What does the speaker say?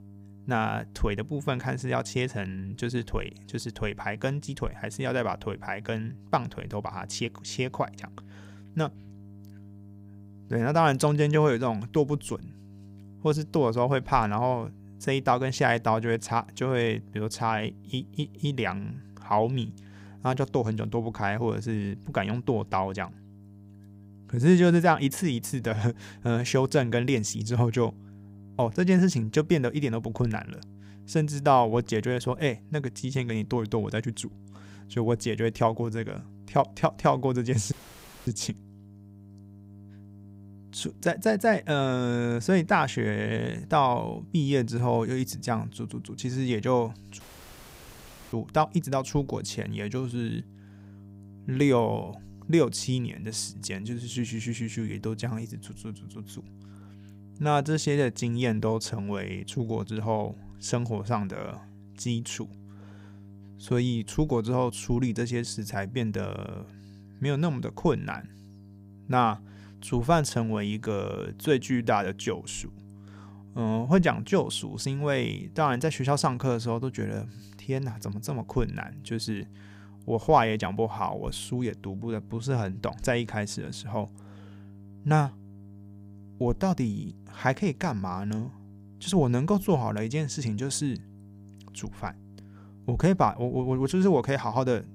。那腿的部分看是要切成就是腿，就是腿排跟鸡腿，还是要再把腿排跟棒腿都把它切切块这样。那对，那当然中间就会有这种剁不准，或是剁的时候会怕，然后这一刀跟下一刀就会差，就会比如差一一一两毫米。他就剁很久，剁不开，或者是不敢用剁刀这样。可是就是这样一次一次的，呃，修正跟练习之后就，就哦，这件事情就变得一点都不困难了。甚至到我姐姐说：“哎、欸，那个鸡先给你剁一剁，我再去煮。”所以我姐姐跳过这个，跳跳跳过这件事情。出，在在在呃，所以大学到毕业之后，又一直这样煮煮煮。其实也就煮到一直到出国前，也就是。六六七年的时间，就是续续续续续，也都这样一直煮煮煮煮煮。那这些的经验都成为出国之后生活上的基础，所以出国之后处理这些食材变得没有那么的困难。那煮饭成为一个最巨大的救赎。嗯，会讲救赎，是因为当然在学校上课的时候都觉得，天哪，怎么这么困难？就是。我话也讲不好，我书也读不得，不是很懂。在一开始的时候，那我到底还可以干嘛呢？就是我能够做好的一件事情，就是煮饭。我可以把我我我我就是我可以好好的